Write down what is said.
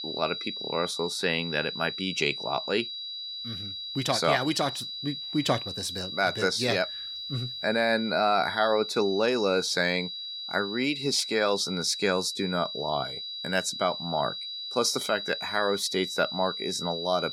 a lot of people are also saying that it might be Jake Lotley. Mm hmm. We talked. So, yeah, we talked. We, we talked about this a bit. About a bit. this, yeah. Yep. Mm-hmm. And then uh, Harrow to Layla saying, "I read his scales, and the scales do not lie." And that's about Mark. Plus the fact that Harrow states that Mark is in a lot of